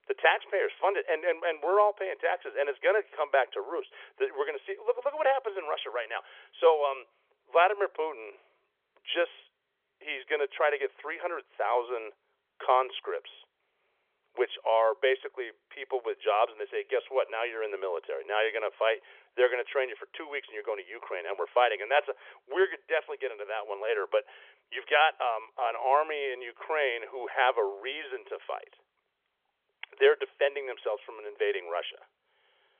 the taxpayers fund it, and and, and we're all paying taxes, and it's going to come back to roost. we're going to see. Look look at what happens in Russia right now. So um Vladimir Putin. Just he's gonna try to get three hundred thousand conscripts, which are basically people with jobs, and they say, Guess what? Now you're in the military. Now you're gonna fight. They're gonna train you for two weeks and you're going to Ukraine and we're fighting. And that's a we're gonna definitely get into that one later. But you've got um an army in Ukraine who have a reason to fight. They're defending themselves from an invading Russia.